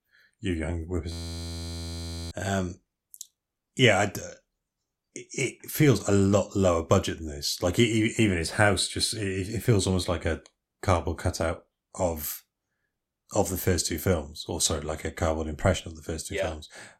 you young whippersnappers. Um, yeah, uh, it, it feels a lot lower budget than this. Like it, even his house, just it, it feels almost like a cardboard cutout of. Of the first two films, or sort like a cardboard impression of the first two yeah. films,